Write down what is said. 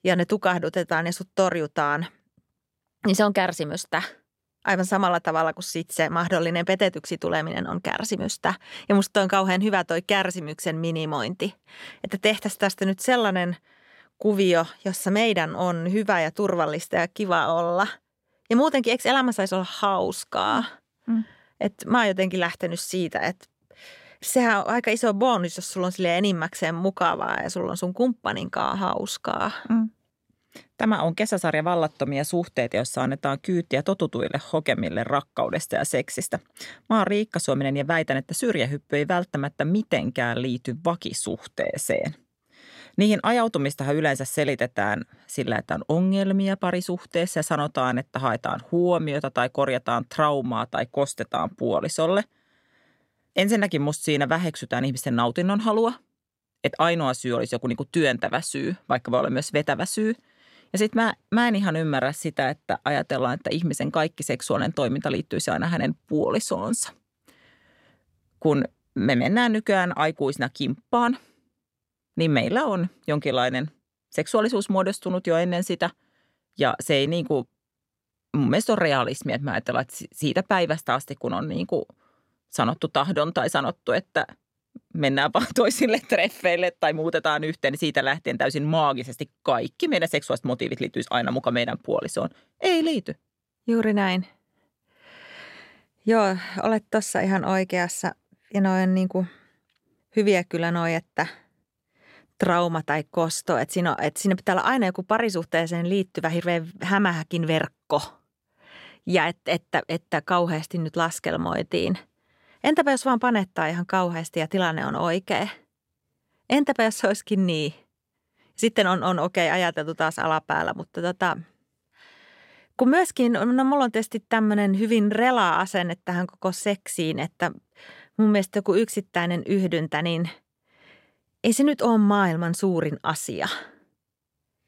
ja ne tukahdutetaan ja sut torjutaan, niin se on kärsimystä. Aivan samalla tavalla kuin sit se mahdollinen petetyksi tuleminen on kärsimystä. Ja musta toi on kauhean hyvä toi kärsimyksen minimointi, että tehtäisiin tästä nyt sellainen kuvio, jossa meidän on hyvä ja turvallista ja kiva olla. Ja muutenkin, eikö elämä saisi olla hauskaa? Hmm. Et mä oon jotenkin lähtenyt siitä, että sehän on aika iso bonus, jos sulla on sille enimmäkseen mukavaa ja sulla on sun kumppaninkaan hauskaa. Mm. Tämä on kesäsarja Vallattomia suhteita, jossa annetaan kyytiä totutuille hokemille rakkaudesta ja seksistä. Mä oon Riikka Suominen ja väitän, että syrjähyppy ei välttämättä mitenkään liity vakisuhteeseen. Niihin ajautumistahan yleensä selitetään sillä, että on ongelmia parisuhteessa ja sanotaan, että haetaan huomiota tai korjataan traumaa tai kostetaan puolisolle. Ensinnäkin musta siinä väheksytään ihmisten nautinnon halua, että ainoa syy olisi joku niinku työntävä syy, vaikka voi olla myös vetävä syy. Ja sitten mä, mä en ihan ymmärrä sitä, että ajatellaan, että ihmisen kaikki seksuaalinen toiminta liittyisi aina hänen puolisonsa. Kun me mennään nykyään aikuisina kimppaan, niin meillä on jonkinlainen seksuaalisuus muodostunut jo ennen sitä. Ja se ei, niin kuin, mun mielestä, ole realismi, että mä ajattelen, että siitä päivästä asti kun on niin kuin sanottu tahdon tai sanottu, että mennään toisille treffeille tai muutetaan yhteen, niin siitä lähtien täysin maagisesti kaikki meidän seksuaaliset motiivit liittyisivät aina mukaan meidän puolisoon. Ei liity. Juuri näin. Joo, olet tuossa ihan oikeassa. Ja noin niin hyviä kyllä, noi, että Trauma tai kosto, että siinä, on, että siinä pitää olla aina joku parisuhteeseen liittyvä hirveän hämähäkin verkko, ja et, että, että kauheasti nyt laskelmoitiin. Entäpä jos vaan panettaa ihan kauheasti ja tilanne on oikea? Entäpä jos se olisikin niin? Sitten on on okei okay, ajateltu taas alapäällä, mutta tota, kun myöskin, no mulla on tietysti tämmöinen hyvin rela asenne tähän koko seksiin, että mun mielestä joku yksittäinen yhdyntä, niin ei se nyt ole maailman suurin asia.